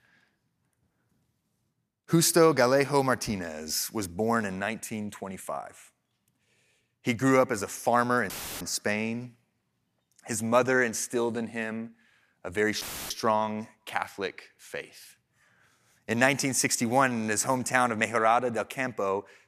Justo Galejo Martinez was born in 1925. He grew up as a farmer in Spain. His mother instilled in him. A very strong Catholic faith. In 1961, in his hometown of Mejorada del Campo,